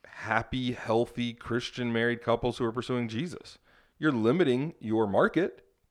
happy healthy christian married couples who are pursuing jesus you're limiting your market